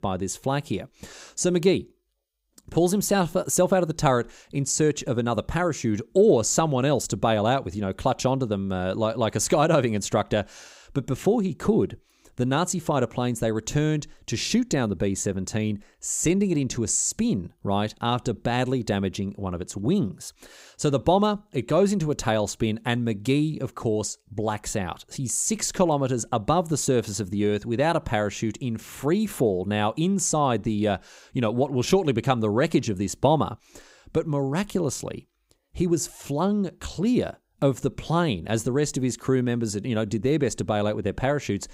by this flak here. So McGee pulls himself out of the turret in search of another parachute or someone else to bail out with, you know, clutch onto them uh, like, like a skydiving instructor. But before he could, the Nazi fighter planes they returned to shoot down the B 17, sending it into a spin, right, after badly damaging one of its wings. So the bomber, it goes into a tailspin, and McGee, of course, blacks out. He's six kilometres above the surface of the earth without a parachute in free fall now inside the, uh, you know, what will shortly become the wreckage of this bomber. But miraculously, he was flung clear. Of the plane, as the rest of his crew members, you know, did their best to bail out with their parachutes,